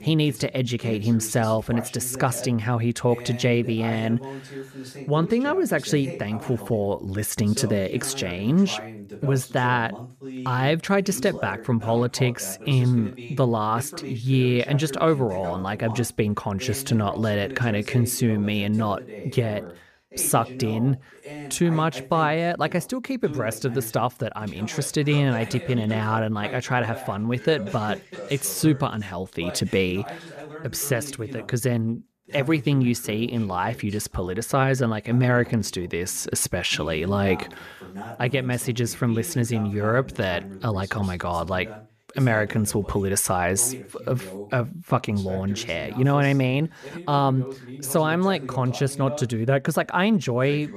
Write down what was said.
he needs to educate himself and it's disgusting how he talked to JVN one thing I was actually thankful for listening to their exchange was that I've tried to step back from politics in the last year and just overall. And like, I've just been conscious to not let it kind of consume me and not get sucked in too much by it. Like, I still keep abreast of the stuff that I'm interested in and I dip in and out and like I try to have fun with it. But it's super unhealthy to be obsessed with it because then. Everything you see in life, you just politicize, and like Americans do this, especially. Like, I get messages from listeners in Europe that are like, "Oh my god, like Americans will politicize a, a fucking lawn chair." You know what I mean? Um, So I'm like conscious not to do that because, like, I enjoy